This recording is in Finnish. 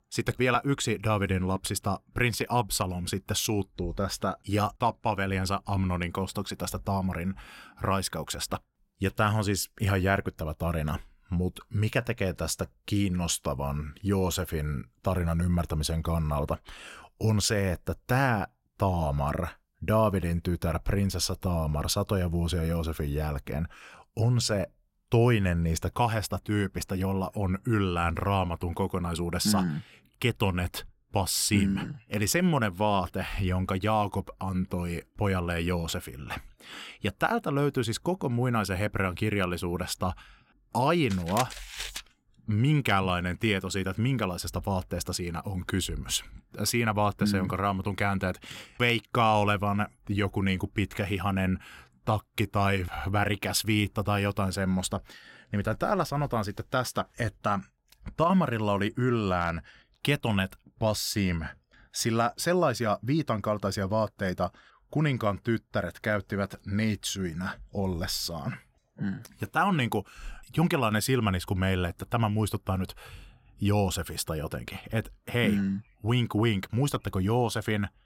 sitten vielä yksi Davidin lapsista, prinssi Absalom, sitten suuttuu tästä ja tappaa veljensä Amnonin kostoksi tästä taamarin raiskauksesta. Ja tämähän on siis ihan järkyttävä tarina. Mutta mikä tekee tästä kiinnostavan Joosefin tarinan ymmärtämisen kannalta on se, että tämä... Taamar, Davidin tytär, prinsessa Taamar, satoja vuosia Joosefin jälkeen, on se toinen niistä kahdesta tyypistä, jolla on yllään raamatun kokonaisuudessa mm. ketonet passim. Mm. Eli semmoinen vaate, jonka Jaakob antoi pojalleen Joosefille. Ja täältä löytyy siis koko muinaisen hebrean kirjallisuudesta ainoa minkälainen tieto siitä, että minkälaisesta vaatteesta siinä on kysymys. Siinä vaatteessa, mm. jonka raamatun käänteet peikkaa olevan joku niin pitkähihanen takki tai värikäs viitta tai jotain semmoista. Nimittäin täällä sanotaan sitten tästä, että Taamarilla oli yllään ketonet passiimme, sillä sellaisia viitan kaltaisia vaatteita kuninkaan tyttäret käyttivät neitsyinä ollessaan. Mm. Ja tämä on niinku jonkinlainen silmänisku meille, että tämä muistuttaa nyt Joosefista jotenkin. Että hei, mm. wink wink, muistatteko Joosefin?